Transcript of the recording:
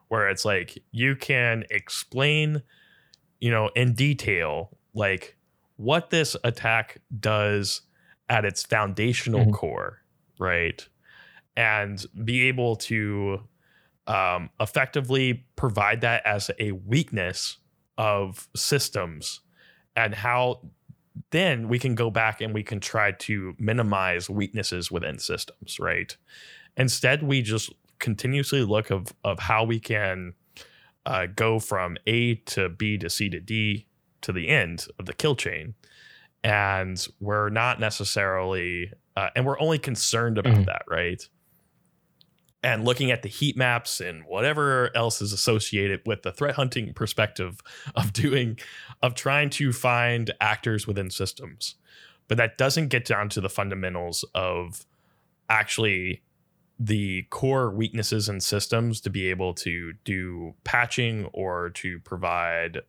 Where it's like, you can explain, you know, in detail, like what this attack does at its foundational mm-hmm. core, right? And be able to um, effectively provide that as a weakness of systems and how... Then we can go back and we can try to minimize weaknesses within systems, right? Instead, we just continuously look of of how we can uh, go from A to B to C to D to the end of the kill chain, and we're not necessarily, uh, and we're only concerned about mm-hmm. that, right? and looking at the heat maps and whatever else is associated with the threat hunting perspective of doing of trying to find actors within systems but that doesn't get down to the fundamentals of actually the core weaknesses in systems to be able to do patching or to provide